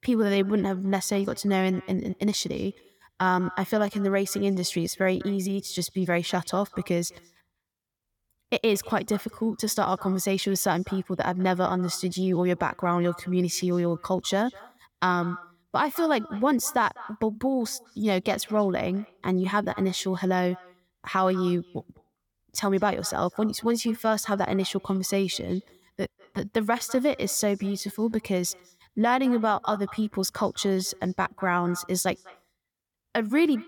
People that they wouldn't have necessarily got to know in, in, initially. Um, I feel like in the racing industry, it's very easy to just be very shut off because it is quite difficult to start a conversation with certain people that have never understood you or your background, your community, or your culture. Um, but I feel like once that ball, you know, gets rolling and you have that initial hello, how are you? Well, tell me about yourself. Once once you first have that initial conversation, that the rest of it is so beautiful because learning about other people's cultures and backgrounds is like a really